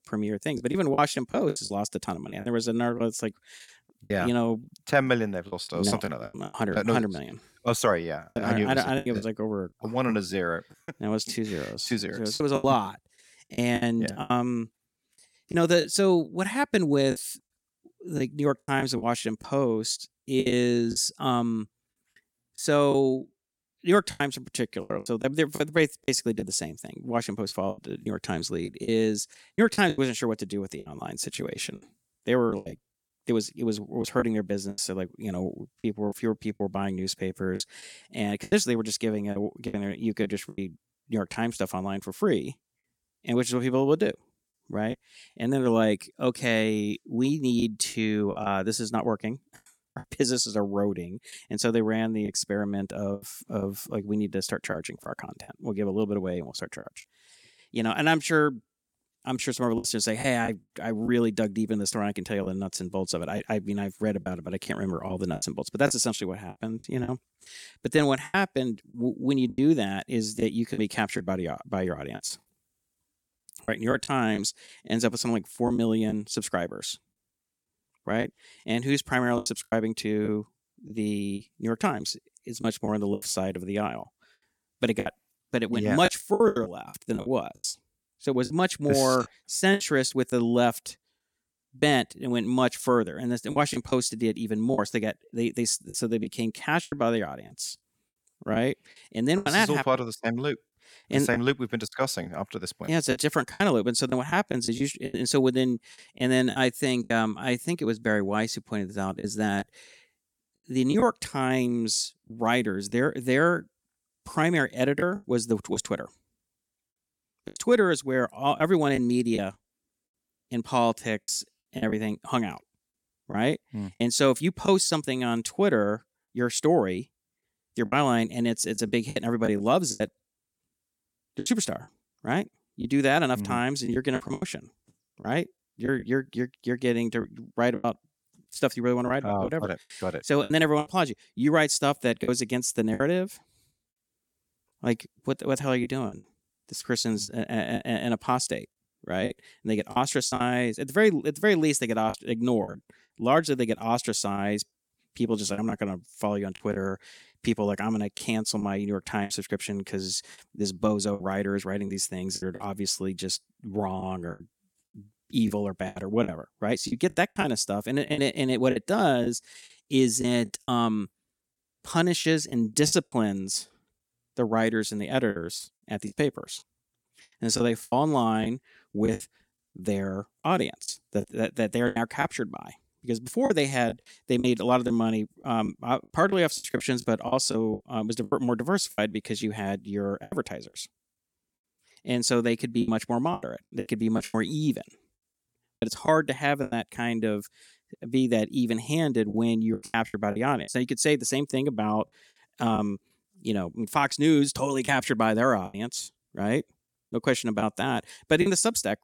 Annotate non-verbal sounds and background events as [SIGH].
premier things. But even Washington Post has lost a ton of money, and there was an article that's like, yeah, you know, ten million they've lost or no, something like that, 100, no, no, 100 million. No, oh, sorry, yeah, but I, I, it I a, think it, it was like over a one and a zero. That [LAUGHS] was two zeros. [LAUGHS] two zeros. So it was a lot. [LAUGHS] And, yeah. um, you know, the, so what happened with like New York Times and Washington Post is um, so New York Times in particular. So they basically did the same thing. Washington Post followed the New York Times lead. Is New York Times wasn't sure what to do with the online situation. They were like, it was, it was, it was hurting their business. So, like, you know, people were, fewer people were buying newspapers. And because they were just giving it, a, giving their, you could just read New York Times stuff online for free. And which is what people will do right and then they're like okay we need to uh, this is not working [LAUGHS] our business is eroding and so they ran the experiment of of like we need to start charging for our content we'll give a little bit away and we'll start charge you know and i'm sure i'm sure some of our listeners say hey i, I really dug deep in this story. And i can tell you all the nuts and bolts of it I, I mean i've read about it but i can't remember all the nuts and bolts but that's essentially what happened you know but then what happened w- when you do that is that you can be captured by, the, by your audience Right, New York Times ends up with something like four million subscribers, right? And who's primarily subscribing to the New York Times is much more on the left side of the aisle. But it got, but it went yeah. much further left than it was. So it was much more this. centrist with the left bent and went much further. And the and Washington Post did even more. So they got they they so they became captured by the audience, right? And then when this that is all happened, part of the same loop the and, same loop we've been discussing up to this point. Yeah, it's a different kind of loop. And so then what happens is you sh- and, and so within, and then I think um I think it was Barry Weiss who pointed this out is that the New York Times writers, their their primary editor was the was Twitter. Because Twitter is where all, everyone in media in politics and everything hung out, right? Mm. And so if you post something on Twitter, your story, your byline, and it's it's a big hit and everybody loves it. You're a superstar, right? You do that enough mm. times, and you're getting a promotion, right? You're you're you're you're getting to write about stuff you really want to write oh, about. Whatever. Got it. got it. So, and then everyone applauds you. You write stuff that goes against the narrative. Like, what the, what the hell are you doing? This person's a, a, a, an apostate, right? And they get ostracized at the very at the very least, they get ostr- ignored. Largely, they get ostracized. People just like I'm not gonna follow you on Twitter. People like I'm gonna cancel my New York Times subscription because this bozo writer is writing these things that are obviously just wrong or evil or bad or whatever, right? So you get that kind of stuff, and it, and it, and it, what it does is it um, punishes and disciplines the writers and the editors at these papers, and so they fall in line with their audience that that, that they are now captured by because before they had they made a lot of their money um, partly off subscriptions but also uh, was divert- more diversified because you had your advertisers and so they could be much more moderate they could be much more even but it's hard to have in that kind of be that even handed when you're captured by the audience now you could say the same thing about um, you know fox news totally captured by their audience right no question about that but even the substack